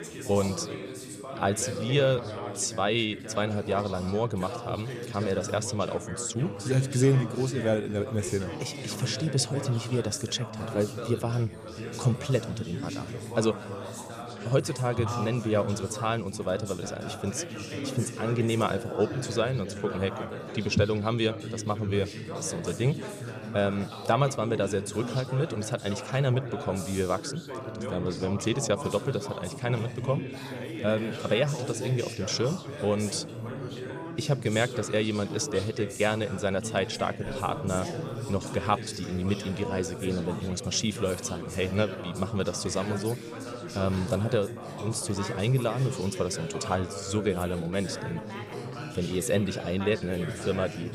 und als wir zwei, zweieinhalb Jahre lang Moore gemacht haben, kam er das erste Mal auf uns zu. Du hast gesehen, wie groß ihr werdet in der, in der Szene. Ich, ich verstehe bis heute nicht, wie er das gecheckt hat, weil wir waren komplett unter dem Radar. Also, heutzutage nennen wir ja unsere Zahlen und so weiter, weil wir das, ich finde es ich angenehmer, einfach open zu sein und zu gucken, hey, guck. Die Bestellung haben wir, das machen wir, das ist so unser Ding. Ähm, damals waren wir da sehr zurückhaltend mit und es hat eigentlich keiner mitbekommen, wie wir wachsen. Das werden wir haben werden uns jedes Jahr verdoppelt, das hat eigentlich keiner mitbekommen. Ähm, aber er hatte das irgendwie auf dem Schirm und ich habe gemerkt, dass er jemand ist, der hätte gerne in seiner Zeit starke Partner noch gehabt, die irgendwie mit ihm die Reise gehen und wenn irgendwas mal schief läuft, sagen: Hey, ne, wie machen wir das zusammen und so. Ähm, dann hat er uns zu sich eingeladen und für uns war das so ein total surrealer Moment, denn. Wenn ESN dich einlädt, eine Firma, die